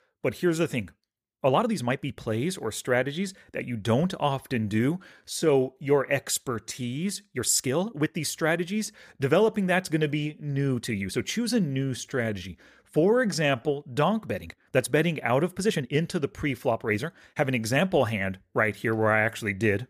But here's the thing a lot of these might be plays or strategies that you don't often do. So, your expertise, your skill with these strategies, developing that's going to be new to you. So, choose a new strategy. For example, donk betting. That's betting out of position into the pre flop razor. Have an example hand right here where I actually did